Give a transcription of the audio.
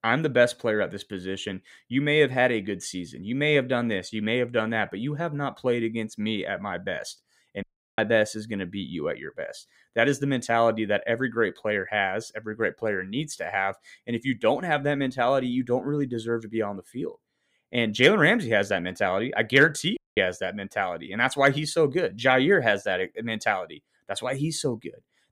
I'm the best player at this position. You may have had a good season. You may have done this. You may have done that, but you have not played against me at my best. And my best is going to beat you at your best. That is the mentality that every great player has, every great player needs to have. And if you don't have that mentality, you don't really deserve to be on the field and jalen ramsey has that mentality i guarantee has that mentality and that's why he's so good jair has that mentality that's why he's so good